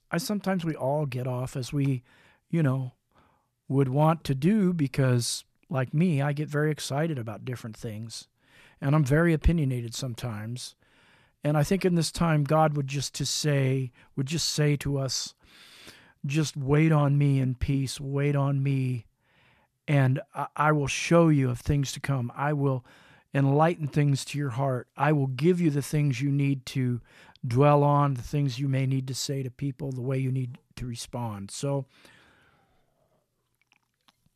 i sometimes we all get off as we you know would want to do because like me i get very excited about different things and i'm very opinionated sometimes and i think in this time god would just to say would just say to us just wait on me in peace wait on me and i will show you of things to come i will enlighten things to your heart i will give you the things you need to dwell on the things you may need to say to people the way you need to respond so